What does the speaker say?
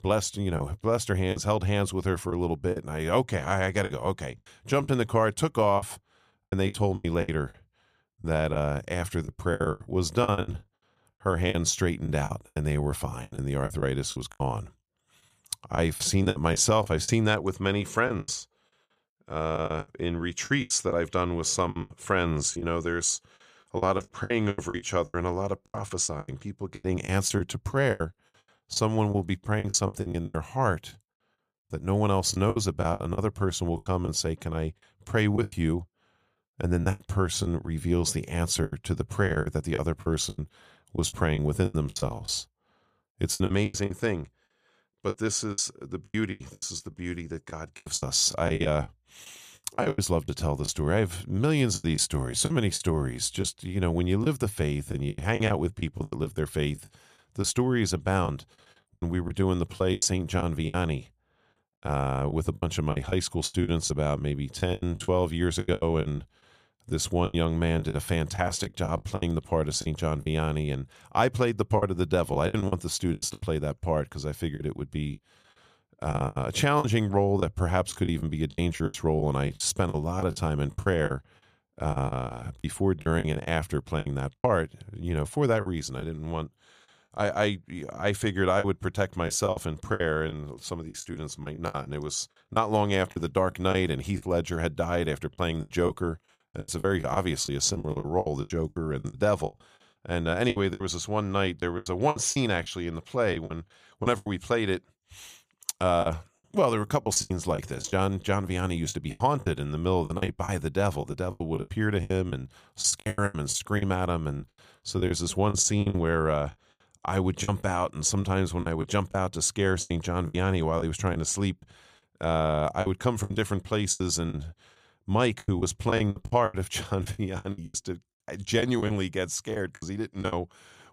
blessed you know blessed her hands held hands with her for a little bit and i okay i, I gotta go okay jumped in the car took off and they told me later that uh after the prayer was done her hands straightened out and they were fine and the arthritis was gone I've seen that myself. I've seen that with many friends uh, in retreats that I've done with some friends. You know, there's a lot of praying over each other and a lot of prophesying, people getting answered to prayer. Someone will be praying something in their heart that no one else knows about. Another person will come and say, Can I pray with you? And then that person reveals the answer to the prayer that the other person was praying within themselves. It's an amazing thing. But this is the beauty. This is the beauty that God gives us. I uh, I always love to tell the story. I have millions of these stories, so many stories. Just, you know, when you live the faith and you hang out with people that live their faith, the stories abound. When we were doing the play St. John Vianney uh, with a bunch of my high school students about maybe 10, 12 years ago, and. This one young man did a fantastic job playing the part of St. John Vianney, and I played the part of the devil. I didn't want the students to play that part because I figured it would be uh, a challenging role that perhaps could even be a dangerous role. And I spent a lot of time in prayer uh, before, during, and after playing that part, you know, for that reason. I didn't want, I, I, I figured I would protect myself in prayer, and some of these students might not. And it was not long after The Dark Knight and Heath Ledger had died after playing the Joker. And it's a very obviously a similar role—the Joker and the Devil. And uh, anyway, there was this one night. There was a one scene actually in the play when, whenever we played it, uh, well, there were a couple scenes like this. John John Vianney used to be haunted in the middle of the night by the Devil. The Devil would appear to him and scare him and scream at him. And so there's this one scene where uh, I would jump out. And sometimes when I would jump out to scare Saint John Vianney while he was trying to sleep, uh, I would come from different places and. Mike, who was playing the part of John Vianney, used to genuinely get scared because he didn't know.